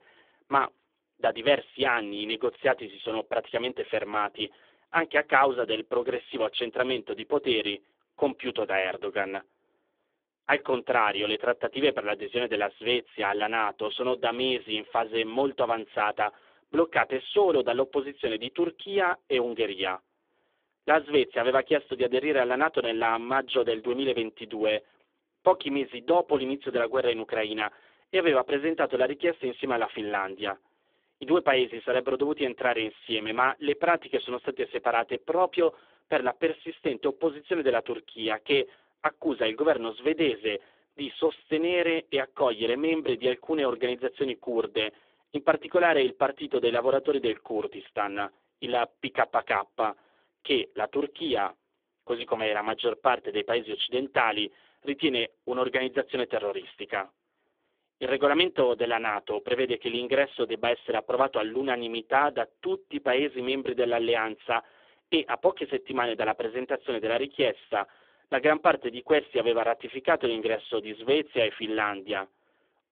ma da diversi anni i negoziati si sono praticamente fermati, anche a causa del progressivo accentramento di poteri compiuto da Erdogan. Al contrario, le trattative per l'adesione della Svezia alla Nato sono da mesi in fase molto avanzata, bloccate solo dall'opposizione di Turchia e Ungheria. La Svezia aveva chiesto di aderire alla Nato nel maggio del 2022, pochi mesi dopo l'inizio della guerra in Ucraina, e aveva presentato la richiesta insieme alla Finlandia. I due paesi sarebbero dovuti entrare insieme, ma le pratiche sono state separate proprio per la persistente opposizione della Turchia, che accusa il governo svedese di sostenere e accogliere membri di alcune organizzazioni kurde, in particolare il Partito dei lavoratori del Kurdistan, il PKK che la Turchia, così come la maggior parte dei paesi occidentali, ritiene un'organizzazione terroristica. Il regolamento della NATO prevede che l'ingresso debba essere approvato all'unanimità da tutti i paesi membri dell'alleanza e a poche settimane dalla presentazione della richiesta la gran parte di questi aveva ratificato l'ingresso di Svezia e Finlandia.